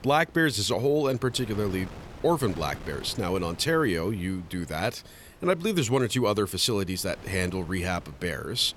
black bears as a whole and particularly orphan black bears. Now in Ontario, you do that. And I believe there's one or two other facilities that handle rehab of bears.